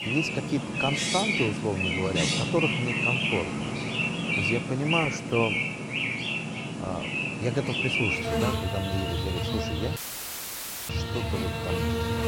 есть какие-то константы, условно говоря, в которых мне комфортно. То есть я понимаю, что я готов прислушаться, да, когда мне Юля говорит: слушай, я что-то вот там